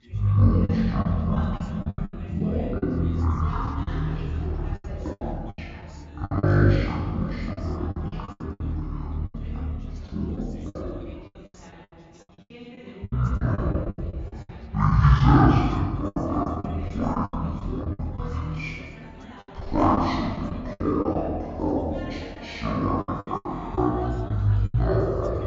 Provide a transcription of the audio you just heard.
most of which was were only in these nine cards, and honestly, most of that is only in within four or five. Mm-hmm. Um, so he's asking if I've ever played with one of these price of a car cards. So I I have